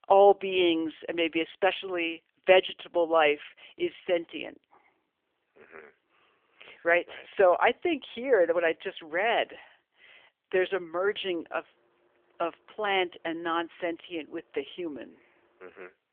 all beings, and maybe especially vegetable life, is sentient. Mm-hmm. Right? right. So I think here that what I just read, there's a merging of of plant and non sentient with the human. Mm-hmm.